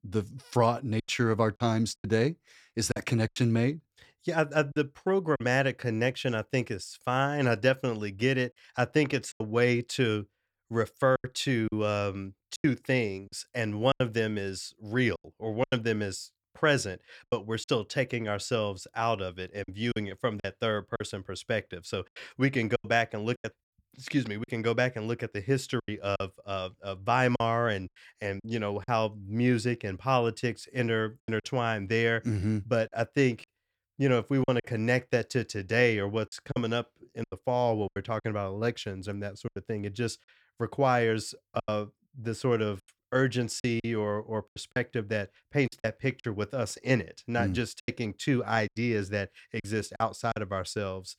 the fraught nature of our times today? Is that connection made? Yeah, I, I, the programmatic connection I think is fine. I definitely get it. I think it's a way to refer to um, two things, and one of them is real or one of them is present, but we're still taking ourselves out of it and viewing it from that third person perspective. So we can go back and look at. Excuse me. We can go back and look at the history of of, of Weimar and and you know how music and politics inter, intertwine there. Mm-hmm. But I think you know if we want to connect that to today or what's coming up in the fall, when we're talking about elections and that sort of thing, it just requires uh, the sort of. Urgency or or perspective that paints that picture with us in it, not mm. just taking two ideas that exist outside of ourselves